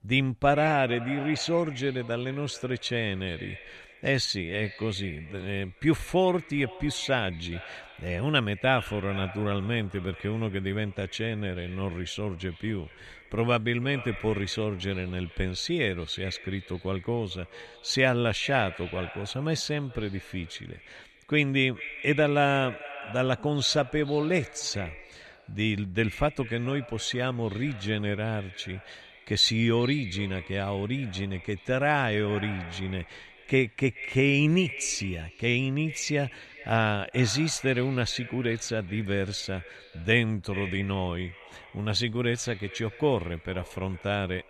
di imparare, di risorgere dalle nostre ceneri. Eh sì, è così. Eh, più forti e più saggi. È eh, una metafora, naturalmente, perché uno che diventa cenere non risorge più. Probabilmente può risorgere nel pensiero, se ha scritto qualcosa, se ha lasciato qualcosa, ma è sempre difficile. Quindi è dalla, dalla consapevolezza di, del fatto che noi possiamo rigenerarci, che si origina, che ha origine, che trae origine. Che, che, che, inizia, che inizia a esistere una sicurezza diversa dentro di noi, una sicurezza che ci occorre per affrontare